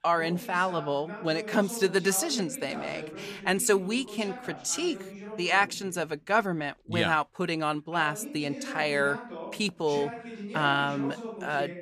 are infallible when it comes to the decisions they make? And so we can critique the actions of a government without yeah. putting on blast the entire people um uh